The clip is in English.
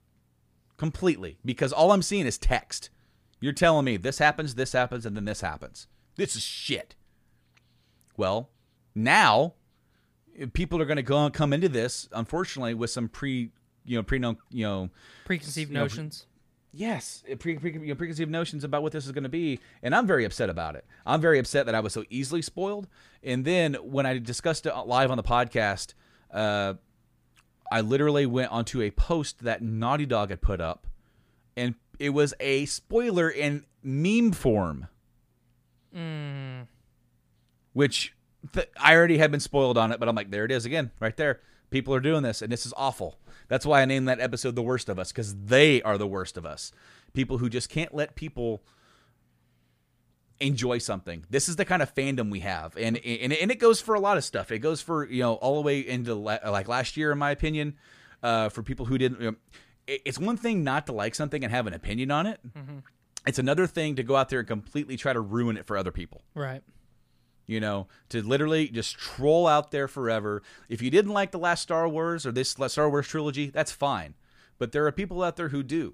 Completely. Because all I'm seeing is text. You're telling me this happens, this happens, and then this happens. This is shit well now people are going to go and come into this unfortunately with some pre you know pre, you know preconceived you notions know, pre, yes pre, pre, you know, preconceived notions about what this is going to be and i'm very upset about it i'm very upset that i was so easily spoiled and then when i discussed it live on the podcast uh, i literally went onto a post that naughty dog had put up and it was a spoiler in meme form mm which th- I already had been spoiled on it, but I'm like, there it is again, right there. people are doing this, and this is awful. That's why I named that episode the worst of us, because they are the worst of us. people who just can't let people enjoy something. This is the kind of fandom we have and and, and it goes for a lot of stuff. It goes for you know all the way into la- like last year in my opinion, uh for people who didn't you know, it's one thing not to like something and have an opinion on it. Mm-hmm. It's another thing to go out there and completely try to ruin it for other people, right. You know, to literally just troll out there forever. If you didn't like the last Star Wars or this last Star Wars trilogy, that's fine. But there are people out there who do.